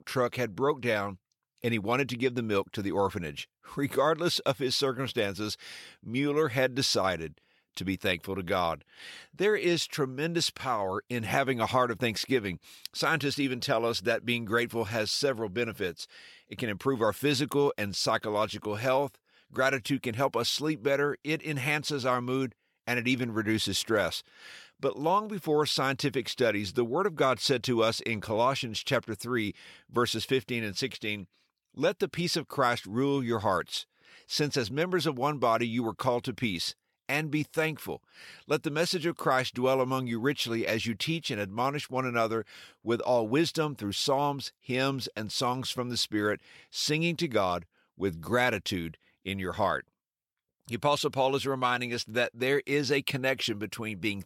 truck had broke down and he wanted to give the milk to the orphanage. Regardless of his circumstances, Mueller had decided to be thankful to God. There is tremendous power in having a heart of thanksgiving. Scientists even tell us that being grateful has several benefits it can improve our physical and psychological health. Gratitude can help us sleep better, it enhances our mood and it even reduces stress. But long before scientific studies, the word of God said to us in Colossians chapter 3, verses 15 and 16, "Let the peace of Christ rule your hearts, since as members of one body you were called to peace and be thankful. Let the message of Christ dwell among you richly as you teach and admonish one another with all wisdom through psalms, hymns and songs from the Spirit, singing to God with gratitude." In your heart. The apostle Paul is reminding us that there is a connection between being